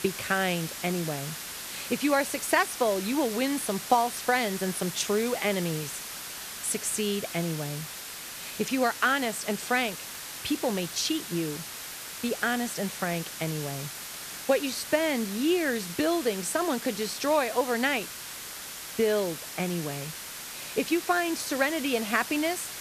Be kind anyway. If you are successful, you will win some false friends and some true enemies. Succeed anyway. If you are honest and frank, people may cheat you. Be honest and frank anyway. What you spend years building, someone could destroy overnight. Build anyway. If you find serenity and happiness,